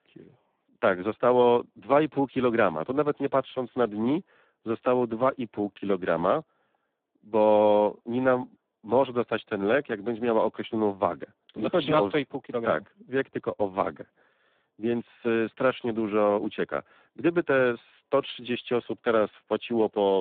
2,5 kilo. Tak, zostało 2,5 kg. To nawet nie patrząc na dni, zostało 2,5 kg, bo Nina może dostać ten lek, jak będzie miała określoną wagę. Tylko kg. Tak, wie tylko o wagę. Więc yy, strasznie dużo ucieka. Gdyby te 130 osób teraz wpłaciło po